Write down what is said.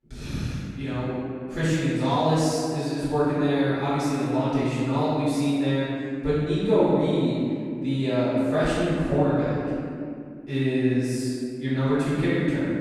you know, Christian Gonzalez is, is working there. Obviously, Levante Chenault we've seen there, but Nico Reed, the uh, freshman cornerback, is your number two kick returner.